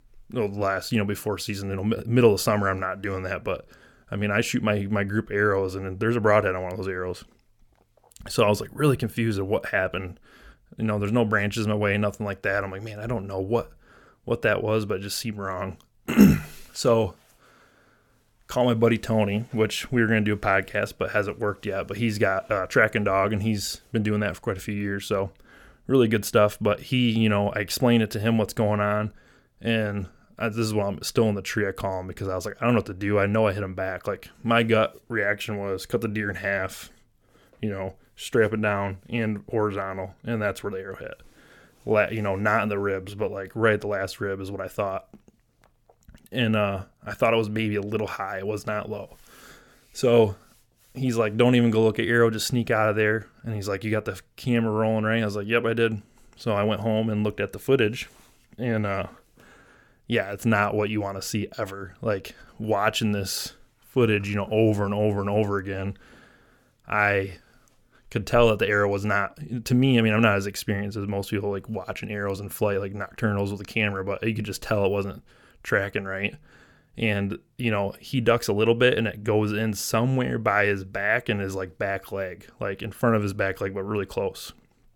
um, the last, you know, before season, in know, m- middle of summer, I'm not doing that, but I mean, I shoot my, my group arrows and there's a broadhead on one of those arrows. So I was like really confused of what happened. You know, there's no branches in my way, nothing like that. I'm like, man, I don't know what, what that was, but it just seemed wrong. so, Call my buddy Tony, which we were gonna do a podcast, but hasn't worked yet. But he's got a uh, tracking dog, and he's been doing that for quite a few years, so really good stuff. But he, you know, I explained it to him what's going on, and I, this is what I'm still in the tree. I call him because I was like, I don't know what to do. I know I hit him back. Like my gut reaction was cut the deer in half, you know, strap it down and horizontal, and that's where the arrow hit. La- you know, not in the ribs, but like right at the last rib is what I thought and uh i thought it was maybe a little high it was not low so he's like don't even go look at arrow just sneak out of there and he's like you got the camera rolling right i was like yep i did so i went home and looked at the footage and uh yeah it's not what you want to see ever like watching this footage you know over and over and over again i could tell that the arrow was not to me i mean i'm not as experienced as most people like watching arrows in flight like nocturnals with a camera but you could just tell it wasn't tracking right and you know he ducks a little bit and it goes in somewhere by his back and his like back leg like in front of his back leg but really close